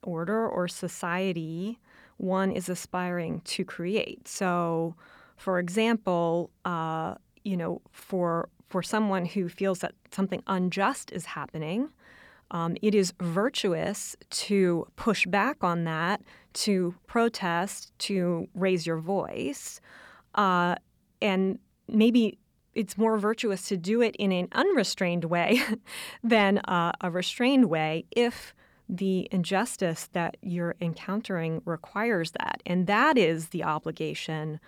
order or society one is aspiring to create. So, for example, uh, you know, for for someone who feels that something unjust is happening, um, it is virtuous to push back on that, to protest, to raise your voice, uh, and maybe it's more virtuous to do it in an unrestrained way than uh, a restrained way if the injustice that you're encountering requires that and that is the obligation